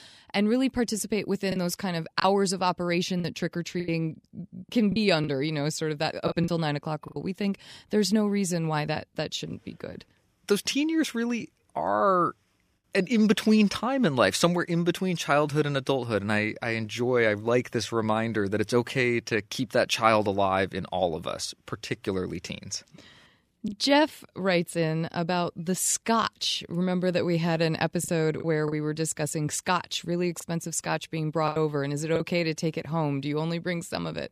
and really participate within those kind of hours of operation that trick or treating can be under, you know, sort of that up until nine o'clock rule, we think there's no reason why that, that shouldn't be good. Those teen years really are. And in between time and life, somewhere in between childhood and adulthood, and I, I enjoy I like this reminder that it's okay to keep that child alive in all of us, particularly teens. Jeff writes in about the scotch. Remember that we had an episode where we were discussing scotch, really expensive scotch being brought over, and is it okay to take it home? Do you only bring some of it?